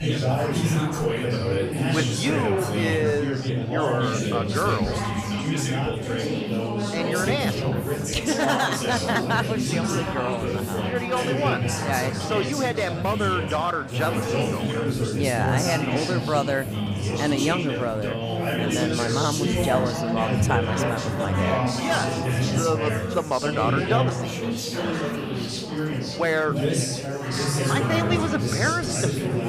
with you is you're a girl and you're an asshole i was the only girl in the house you're the yeah. only one yeah I'd... so you had that mother-daughter jealousy going on yeah i had an older brother and a younger brother and then my mom was jealous of all the time i spent with my dad yes yeah. the, the the mother-daughter jealousy deal yeah where my family was embarrassed to me.